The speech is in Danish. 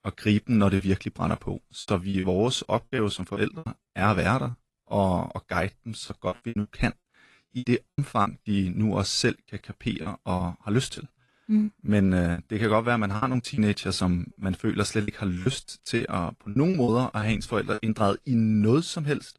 og gribe dem, når det virkelig brænder på. Så vi vores opgave som forældre er at være der og, og guide dem så godt vi nu kan i det omfang, de nu også selv kan kapere og har lyst til. Mm. Men øh, det kan godt være, at man har nogle teenager, som man føler slet ikke har lyst til at på nogen måder at have ens forældre inddraget i noget som helst.